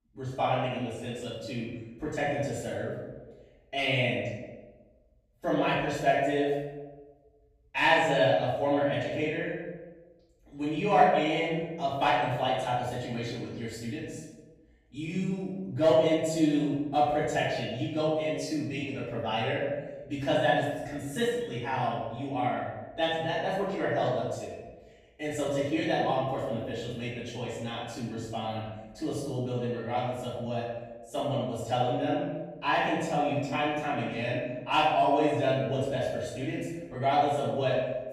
responding in the sense of to protect and to serve. And from my perspective, as a, a former educator, when you are in a fight and flight type of situation with your students, you go into a protection. You go into being the provider because that is consistently how you are. That's that that's what you are held up to. And so to hear that law enforcement officials made the choice not to respond to a school building, regardless of what someone was telling them. I can tell you time and time again, I've always done what's best for students, regardless of what